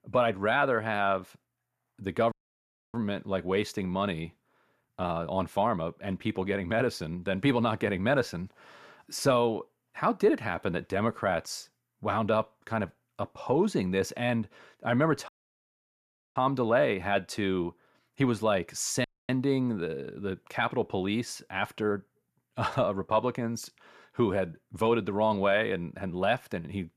but I'd rather have." the government like wasting money uh, on pharma and people getting medicine than people not getting medicine so how did it happen that democrats wound up kind of opposing this and i remember tom delay had to he was like sending the, the capitol police after uh, republicans who had voted the wrong way and, and left, and he